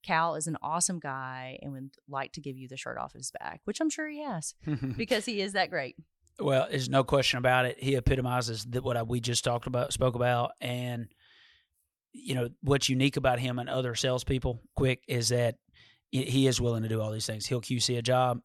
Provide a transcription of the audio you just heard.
Cal is an awesome guy and would like to give you the shirt off his back, which I'm sure he has because he is that great. Well, there's no question about it. He epitomizes that what I, we just talked about, spoke about. And, you know, what's unique about him and other salespeople, quick, is that it, he is willing to do all these things. He'll QC a job,